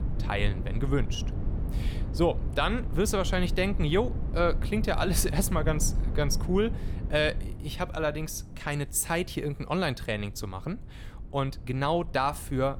teilen, wenn gewünscht. So, dann wirst du wahrscheinlich denken, Jo, äh, klingt ja alles erstmal ganz, ganz cool. Äh, ich habe allerdings keine Zeit hier irgendein Online-Training zu machen. Und genau dafür